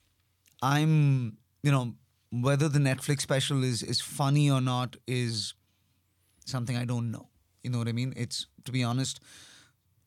I'm, you know, whether the Netflix special is is funny or not is something I don't know. You know what I mean? It's to be honest.